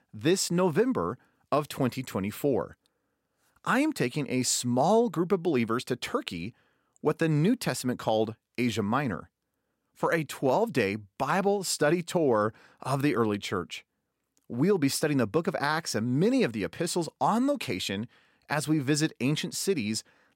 this November of 2024. I am taking a small group of believers to Turkey, what the New Testament called Asia Minor, for a 12 day Bible study tour of the early church. We'll be studying the book of Acts and many of the epistles on location as we visit ancient cities.